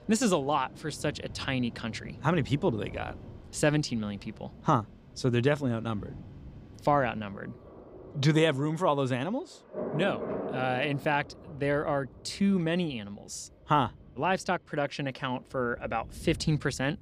this is a lot for such a tiny country. How many people do they got? 17 million people. Huh. So they're definitely outnumbered. Far outnumbered. Do they have room for all those animals? No, uh, in fact, there are too many animals. Huh. Livestock production account for about fifteen percent